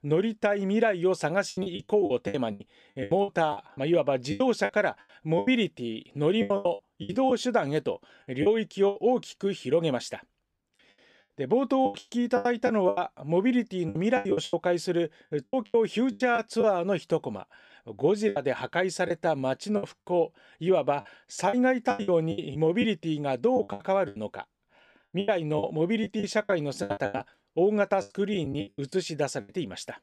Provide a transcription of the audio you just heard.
乗りたい未来を探しに行こうをテーマにモーター、まあ、いわば自動車からモビリティ乗り物移動手段へと領域を大きく広げました。で冒頭お聞きいただいたのはモビリティの未来を紹介する東京フューチャーツアーの一コマ「ゴジラ」で破壊された街の復興いわば災害対応にモビリティがどう関わるのか未来のモビリティ社会の姿が大型スクリーンに映し出されていました